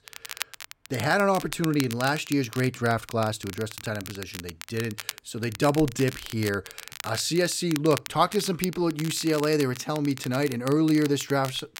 They had an opportunity in last year's great draft class to address the tight end position. They didn't, so they double dip here. Uh, C.S.C., look, talk to some people at UCLA. They were telling me tonight and earlier this draft s-